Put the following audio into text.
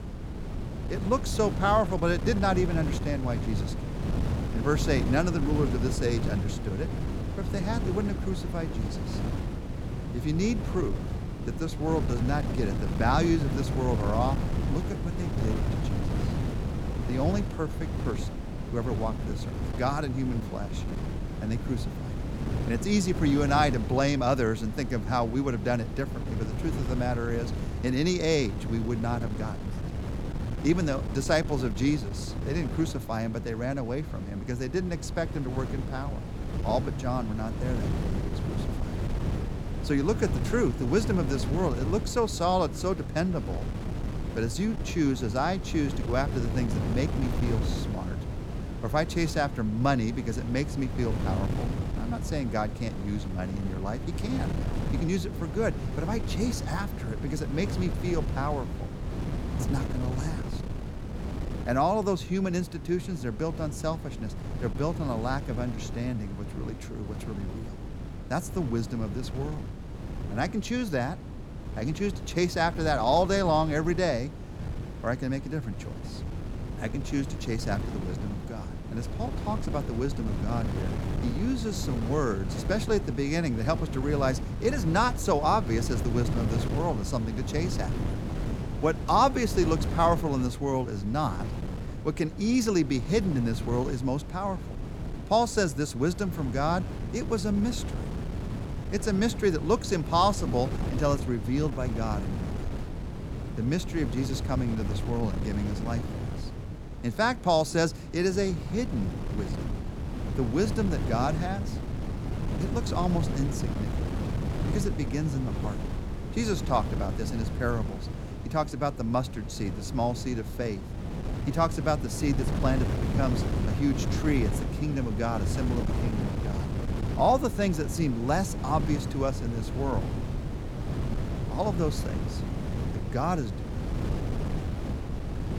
It looks so powerful, but it did not even understand why Jesus came. In verse 8, none of the rulers of this age understood it, for if they had, they wouldn't have crucified Jesus. If you need proof that this world does not get it, the values of this world are off, look at what they did to Jesus. The only perfect person who ever walked this earth, God in human flesh, and they crucified him. And it's easy for you and I to blame others and think of how we would have done it differently, but the truth of the matter is, in any age, we would not have gotten it. Even the disciples of Jesus, they didn't crucify him, but they ran away from him because they didn't expect him to work in power. All but John were not there that day that he was crucified so you look at the truth the wisdom of this world it looks so solid so dependable but as you choose as i choose to go after the things that make me feel smart or if i chase after money because it makes me feel powerful now i'm not saying god can't use money in your life he can he can use it for good but if i chase after it because it makes me feel powerful it's not going to last and all of those human institutions they're built on selfishness they're built on a lack of understanding of what's really true what's really real that's the wisdom of this world and i can choose that i can choose to chase after that all day long every day or i can make a different choice i can choose to chase after the wisdom of god and as paul talks about the wisdom of god here he uses some words especially at the beginning that help us to realize it is not so obvious as the wisdom of this world is something to chase after what obviously looks powerful in this world is not what can easily be hidden in this world is most powerful paul says this wisdom from god it was a mystery it's a mystery that looks impossible until it's revealed by God in your life. The mystery of Jesus coming into this world and giving his life for us. In fact, Paul says it is a hidden wisdom. The wisdom that God has, it looks almost insignificant because it begins in the heart. Jesus talked about this in his parables. He talks about the mustard seed, the small seed of faith. He talks about the seed that's planted that becomes a huge tree. It's the kingdom of God, a symbol of the kingdom of God all the things that seem less obvious to us in this world all of those things that god is doing in the world